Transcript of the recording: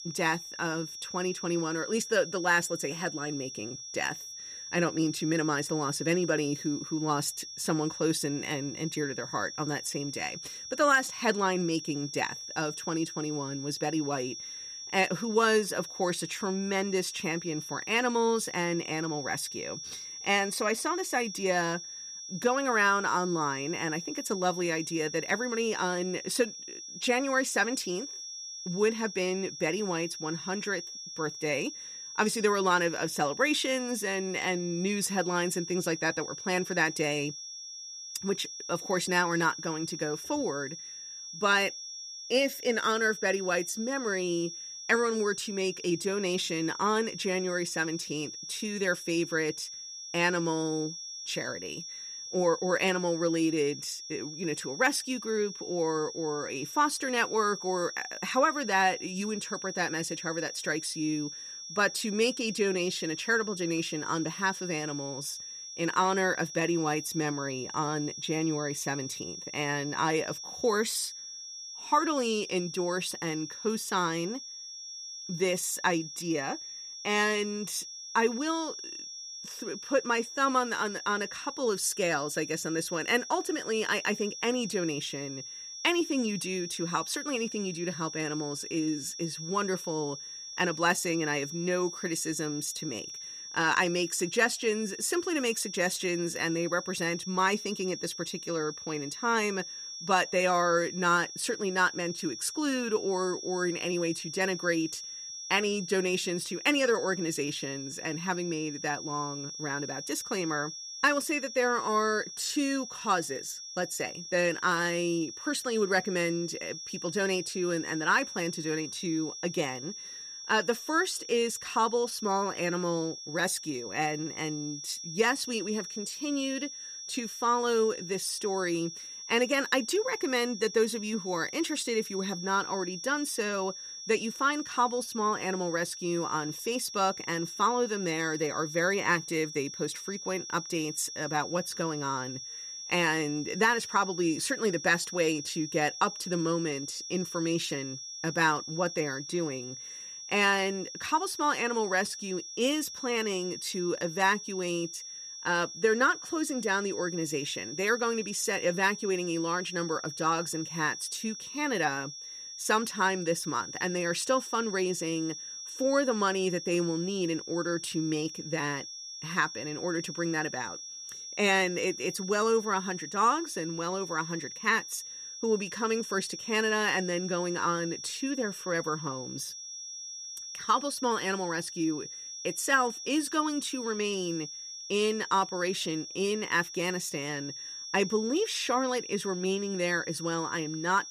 death of 2021 or at least the, the last let's say headline making death i don't mean to minimize the loss of anybody who, who lost someone close and, and, and dear to their heart on that same day but the last headline making death of 2021 was betty white who was of course a tremendous champion for animals and animal rescue and so i saw this idea going around online and i think it's a lovely idea that everybody on so january 17th would have been betty white's 100th birthday Obviously, there were a lot of, of celebrations and and news headlines and things like that that were planned for that day, which, of course, now are not going to go forward. But if, in honor of Betty White's memory, everyone were to make a donation on January seventeenth to their favorite animal charity. Or, or animal related, you know, to a rescue group or, or a foster network or however that you interpret that message, however that strikes you, but to make a donation, a charitable donation on behalf of animals in honor of Betty White's memory on January 17th. And I, of course, heartily endorse and co sign this idea. And I will. Th- put my thumb on the, on the, on a couple of scales, I guess, on this one. And ultimately, I, I think any donation, anything you do to help, certainly anything you do to help animals is is wonderful and a blessing. And I have no criticisms to make. Uh, I make suggestions simply to make suggestions, and they represent my thinking at this particular point in time, but they are not certainly not meant to exclude or or in any way to denigrate. Any donations to any other organizations, and having made that long roundabout disclaimer, I will say that there are two causes, let's say, that I personally would recommend people donate to and, and that I plan to donate to again. Uh, the first is Cobble Small Animal Rescue. And, and yes, we, we have continued to follow this story. And again, I do recommend that those of you who are interested, if you have not already done so, that you find Cobble Small Animal Rescue on Facebook and follow them there. They are very active, they post frequent updates about what's going on. And that is probably certainly the best way to get up to the moment information about what they are doing. And Cobble Small Animal Rescue is planning to evacuate. Uh, they're not closing down the organization. They are going to be set evacuating a large number of dogs and cats to Canada sometime this month. And they are still fundraising for the money that they will need in order to make that happen, in order to bring that about. And it, it's well over hundred dogs and well over hundred cats who will be coming first to Canada and then going on to their forever homes. Kabul Small Animal Rescue itself is going to remain in operation in Afghanistan. I believe Charlotte is remaining there as well. I am not